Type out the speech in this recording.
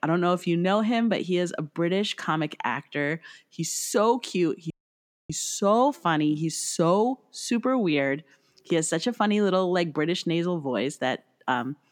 i don't know if you know him but he is a british comic actor he's so cute he's so funny he's so super weird he has such a funny little like british nasal voice that um,